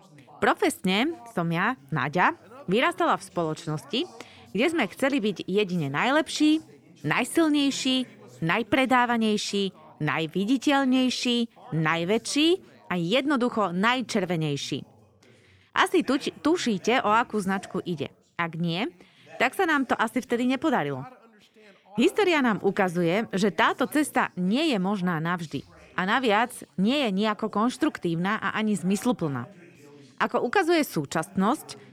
Profesne som ja, naďa, vyrastala v spoločnosti, kde sme chceli byť jedine najlepší, najsilnejší, najpredávanejší, najviditeľnejší, najväčší a jednoducho najčervenejší. Asi tu, tušíte, o akú značku ide. Ak nie, tak sa nám to asi vtedy nepodarilo. História nám ukazuje, že táto cesta nie je možná navždy. A naviac nie je nejako konštruktívna a ani zmysluplná. Ako ukazuje súčasnosť,